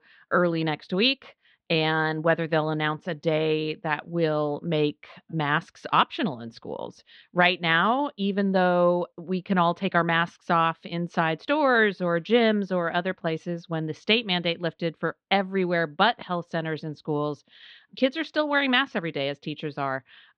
early next week and whether they'll announce a day that will make masks optional in schools right now even though we can all take our masks off inside stores or gyms or other places when the state mandate lifted for everywhere but health centers and schools kids are still wearing masks every day as teachers are